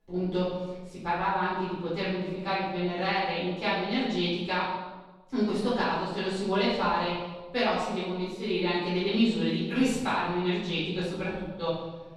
si parlava anche di poter modificare il PNRR in chiave energetica in questo caso se lo si vuole fare però si devono inserire anche delle misure di risparmio energetico e soprattutto